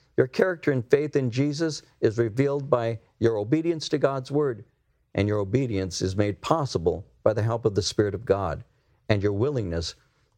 Your character and faith in Jesus is revealed by your obedience to God's word, and your obedience is made possible by the help of the Spirit of God and your willingness